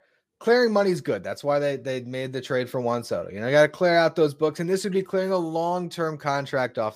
Clearing money is good. That's why they they made the trade for Juan Soto. You know, I got to clear out those books, and this would be clearing a long term contract off